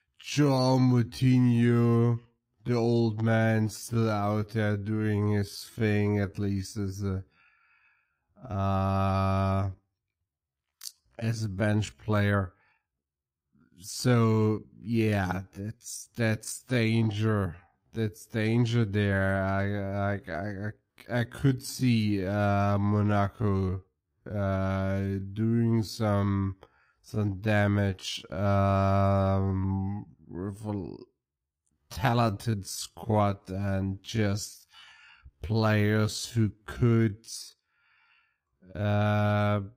Joel Moutinho, the old man still out there doing his thing at least as a, uh as a bench player. So, yeah, that's, that's danger. That's danger there. I, I, I, I, could see, uh, Monaco, uh, doing some, some damage, um, with a talented squad and just players who could, uh,